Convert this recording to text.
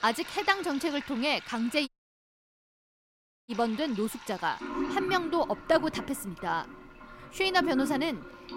아직 해당 정책을 통해 강제 입원된 노숙자가 한 명도 없다고 답했습니다. 쉐이너 변호사는